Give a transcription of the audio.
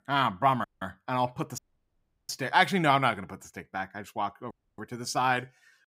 Ah, bummer. And I'll put the stick. Actually, no, I'm not going to put the stick back. I just walk over to the side,